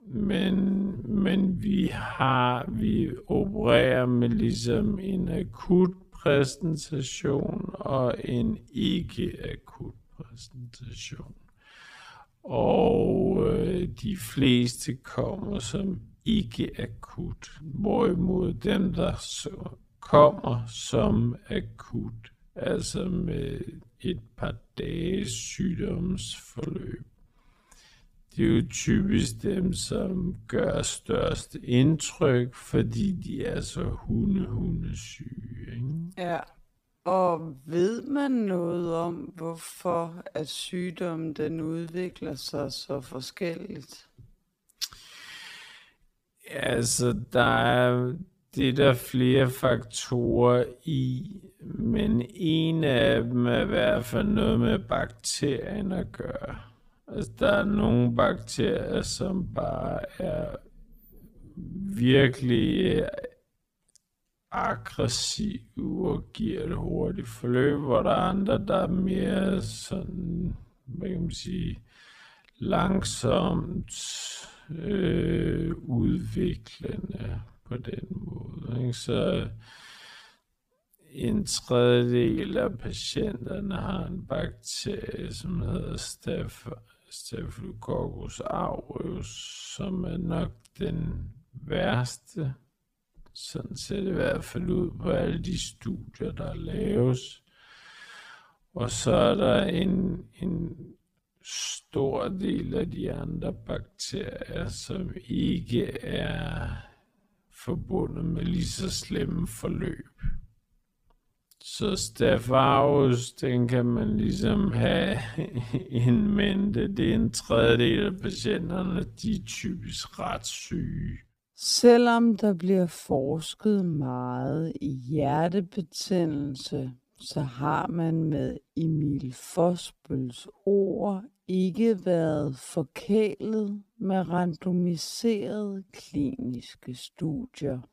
Men, men, vi, har, vi opererer med ligesom en akut præsentation og en ikke akut præsentation. Og øh, de fleste kommer som ikke akut, hvorimod dem, der så kommer som akut, altså med et par dages sygdomsforløb, det er jo typisk dem, som gør størst indtryk, fordi de er så hunde, hunde ja, og ved man noget om, hvorfor at sygdommen den udvikler sig så forskelligt? altså, der er det, er der flere faktorer i, men en af dem er i hvert fald noget med bakterien at gøre. Altså, der er nogle bakterier, som bare er virkelig aggressive og giver et hurtigt forløb, og der er andre, der er mere sådan, hvad kan man kan sige, langsomt øh, udviklende på den måde. Ikke? Så en tredjedel af patienterne har en bakterie, som hedder Staphylococcus aureus, som er nok den værste. Sådan ser det i hvert fald ud på alle de studier, der laves. Og så er der en. en stor del af de andre bakterier, som ikke er forbundet med lige så slemme forløb. Så stafarus, den kan man ligesom have en mente. Det er en tredjedel af patienterne, de er typisk ret syge. Selvom der bliver forsket meget i hjertebetændelse, så har man med Emil Fosbøls ord ikke været forkælet med randomiserede kliniske studier.